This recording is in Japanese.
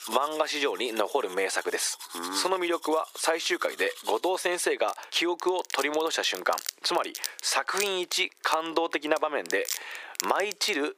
漫画史上に残る名作ですその魅力は最終回で後藤先生が記憶を取り戻した瞬間つまり作品一感動的な場面で舞い散る